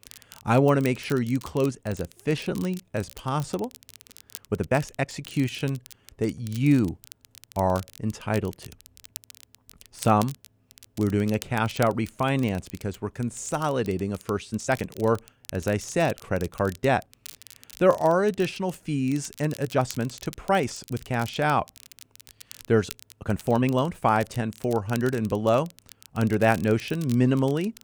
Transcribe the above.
I wanna make sure you close as efficiently as possible with the best execution that you are entitled to. Some, we're doing a cash out refinance because we're consolidating a first and second, or as I said, credit card debt. There are additional fees and adjustments to price with cash out. There's a conforming loan, 5, 10, 400 and below. Under that notion, minimally,